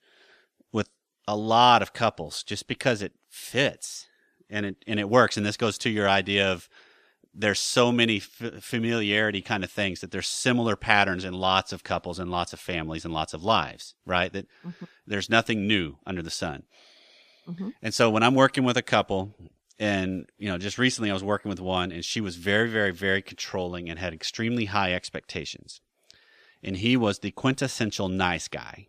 a lot of couples just because it fits and it and it works and this goes to your idea of there's so many f- familiarity kind of things that there's similar patterns in lots of couples and lots of families and lots of lives right that mm-hmm. there's nothing new under the sun mm-hmm. and so when i'm working with a couple and you know just recently i was working with one and she was very very very controlling and had extremely high expectations and he was the quintessential nice guy